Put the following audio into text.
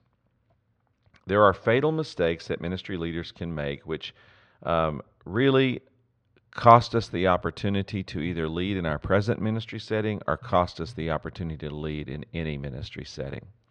There are fatal mistakes that ministry leaders can make, which um, really cost us the opportunity to either lead in our present ministry setting or cost us the opportunity to lead in any ministry setting.